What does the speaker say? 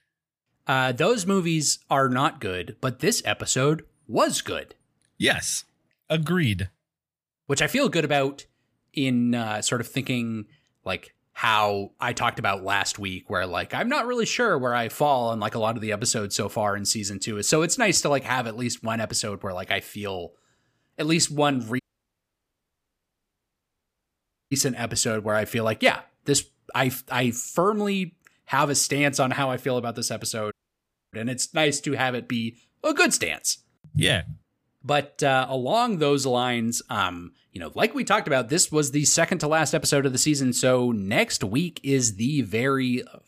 uh those movies are not good but this episode was good yes agreed which i feel good about in uh sort of thinking like how i talked about last week where like i'm not really sure where i fall on like a lot of the episodes so far in season two so it's nice to like have at least one episode where like i feel at least one recent episode where i feel like yeah this I, I firmly have a stance on how i feel about this episode and it's nice to have it be a good stance yeah but uh along those lines um you know like we talked about this was the second to last episode of the season so next week is the very